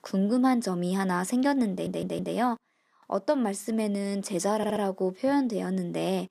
궁금한 점이 하나 생겼는데요. 어떤 말씀에는 제자라고 표현되었는데